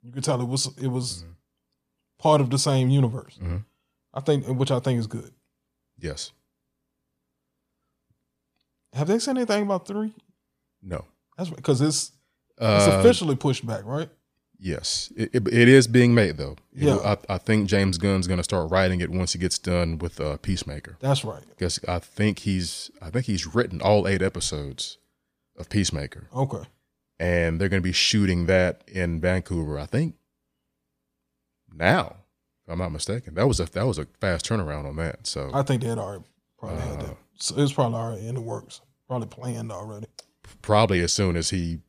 You could tell it was it was mm-hmm. part of the same universe. Mm-hmm. I think which I think is good. Yes. Have they said anything about three? No. That's because it's it's officially pushed back, right? Uh, yes, it, it, it is being made though. You yeah. know, I, I think James Gunn's gonna start writing it once he gets done with uh, Peacemaker. That's right. Because I think he's I think he's written all eight episodes of Peacemaker. Okay. And they're gonna be shooting that in Vancouver, I think. Now, if I'm not mistaken, that was a that was a fast turnaround on that. So I think they had already probably uh, had that. So it was probably already in the works, probably planned already. Probably as soon as he